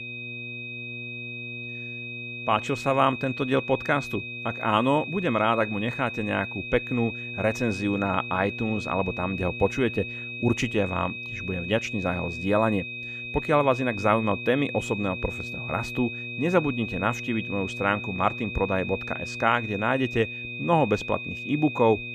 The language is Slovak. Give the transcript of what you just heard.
Páčil sa vám tento diel podcastu? Ak áno, budem rád, ak mu necháte nejakú peknú recenziu na iTunes alebo tam, kde ho počujete. Určite vám tiež budem vďačný za jeho zdieľanie. Pokiaľ vás inak zaujímajú témy osobného profesného rastu, nezabudnite navštíviť moju stránku martinprodaje.sk, kde nájdete mnoho bezplatných e-bookov,